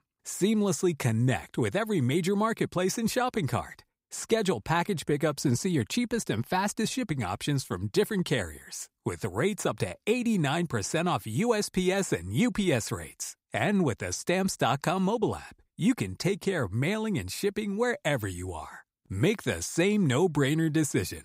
Seamlessly connect with every major marketplace and shopping cart. Schedule package pickups and see your cheapest and fastest shipping options from different carriers. With rates up to 89% off USPS and UPS rates. And with the Stamps.com mobile app, you can take care of mailing and shipping wherever you are. Make the same no brainer decision